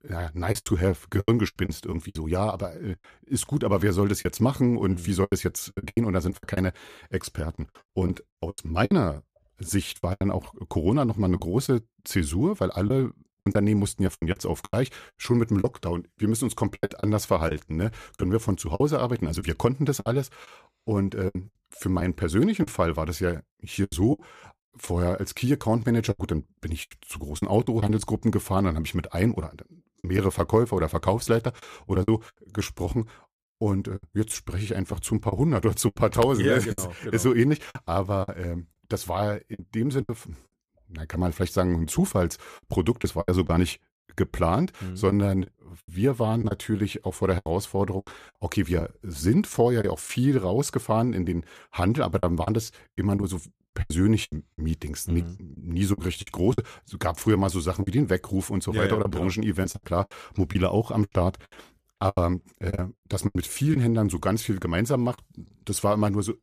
ja, nice to have, Gehirngespinst irgendwie so. Ja, aber ist gut. Aber wer soll das jetzt machen? Und wie soll das jetzt gehen? Und da sind wir keine Experten. Und aus meiner Sicht war dann auch Corona nochmal eine große Zäsur, weil alle Unternehmen mussten ja von jetzt auf gleich schon mit dem Lockdown. Wir müssen uns komplett anders verhalten. Ne? Können wir von zu Hause arbeiten? Also wir konnten das alles. Und ähm, für meinen persönlichen Fall war das ja hier so. Vorher als Key Account Manager. Gut, dann bin ich zu großen Autohandelsgruppen gefahren. Dann habe ich mit ein oder anderen Mehrere Verkäufer oder Verkaufsleiter oder so gesprochen. Und äh, jetzt spreche ich einfach zu ein paar hundert oder zu ein paar Tausend. Yeah, ja, genau, ist, genau. ist so ähnlich. Aber ähm, das war in dem Sinne, da kann man vielleicht sagen, ein Zufallsprodukt, das war ja so gar nicht geplant, mhm. sondern wir waren natürlich auch vor der Herausforderung, okay, wir sind vorher ja auch viel rausgefahren in den Handel, aber dann waren das immer nur so persönliche Meetings, mhm. nie, nie so richtig große. Es gab früher mal so Sachen wie den Weckruf und so ja, weiter ja, oder Branchen-Events, na klar, mobile auch am Start. Aber äh, dass man mit vielen Händlern so ganz viel gemeinsam macht, das war immer nur so